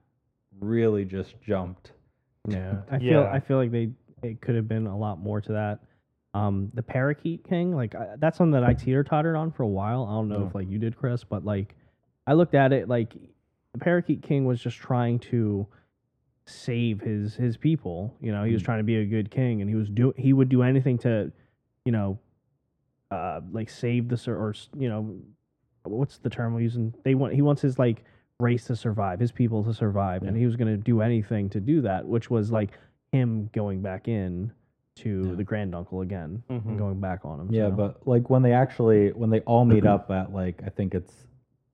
really just jumped yeah i feel yeah. i feel like they it could have been a lot more to that um the parakeet king like I, that's one that i teeter-tottered on for a while i don't know yeah. if like you did chris but like i looked at it like the parakeet king was just trying to save his his people you know he mm. was trying to be a good king and he was doing he would do anything to you know uh like save the or you know what's the term we're using they want he wants his like Race to survive, his people to survive. Yeah. And he was going to do anything to do that, which was like him going back in to yeah. the granduncle again, mm-hmm. going back on him. Yeah, so. but like when they actually, when they all meet the up at like, I think it's